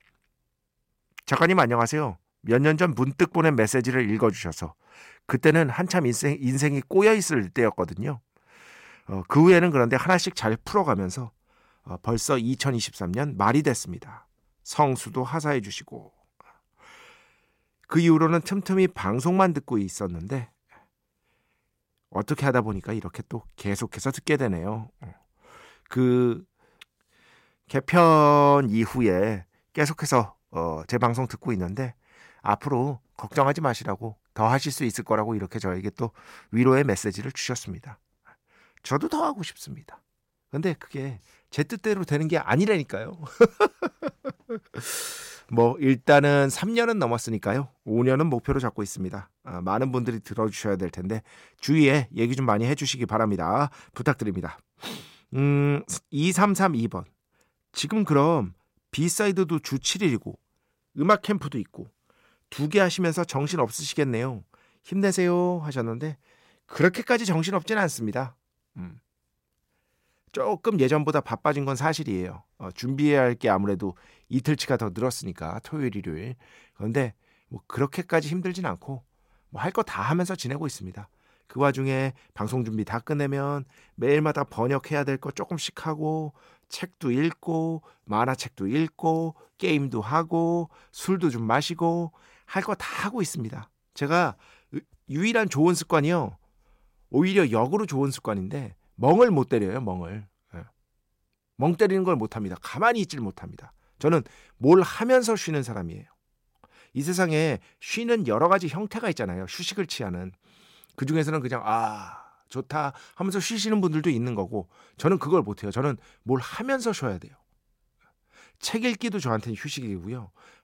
작가님 안녕하세요. 몇년전 문득 보낸 메시지를 읽어주셔서 그때는 한참 인생, 인생이 꼬여있을 때였거든요. 어, 그 후에는 그런데 하나씩 잘 풀어가면서 어, 벌써 2023년 말이 됐습니다. 성수도 하사해 주시고. 그 이후로는 틈틈이 방송만 듣고 있었는데 어떻게 하다 보니까 이렇게 또 계속해서 듣게 되네요. 그, 개편 이후에 계속해서, 어, 제 방송 듣고 있는데, 앞으로 걱정하지 마시라고 더 하실 수 있을 거라고 이렇게 저에게 또 위로의 메시지를 주셨습니다. 저도 더 하고 싶습니다. 근데 그게 제 뜻대로 되는 게 아니라니까요. 뭐 일단은 3년은 넘었으니까요 5년은 목표로 잡고 있습니다 아, 많은 분들이 들어주셔야 될 텐데 주위에 얘기 좀 많이 해주시기 바랍니다 부탁드립니다 음 2332번 지금 그럼 비사이드도 주 7일이고 음악 캠프도 있고 두개 하시면서 정신 없으시겠네요 힘내세요 하셨는데 그렇게까지 정신 없진 않습니다 음. 조금 예전보다 바빠진 건 사실이에요. 어, 준비해야 할게 아무래도 이틀치가 더 늘었으니까 토요일 일요일. 그런데 뭐 그렇게까지 힘들진 않고 뭐할거다 하면서 지내고 있습니다. 그 와중에 방송 준비 다 끝내면 매일마다 번역해야 될거 조금씩 하고 책도 읽고 만화책도 읽고 게임도 하고 술도 좀 마시고 할거다 하고 있습니다. 제가 유일한 좋은 습관이요. 오히려 역으로 좋은 습관인데. 멍을 못 때려요. 멍을 멍 때리는 걸못 합니다. 가만히 있지 못합니다. 저는 뭘 하면서 쉬는 사람이에요. 이 세상에 쉬는 여러 가지 형태가 있잖아요. 휴식을 취하는 그 중에서는 그냥 아 좋다 하면서 쉬시는 분들도 있는 거고, 저는 그걸 못 해요. 저는 뭘 하면서 쉬어야 돼요. 책 읽기도 저한테는 휴식이고요.